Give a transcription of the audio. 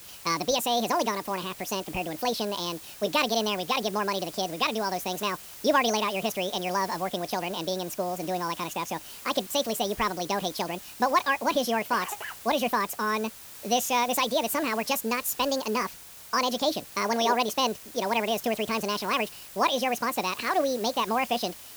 Uh, the BSA has only gone up 4.5% compared to inflation, and we've got to get in there and we've got to give more money to the kids. We've got to do all those things. Now, you've already laid out your history and your love of working with children and being in schools and doing all that kind of stuff so i could safely say you probably don't hate children but what are what is your thoughts what is your thoughts on this uh, this idea that somehow we're just not spending enough on education uh, when we already spend, you know, whatever it is, two or three times the national average, what is your response to that? How do we make that more efficient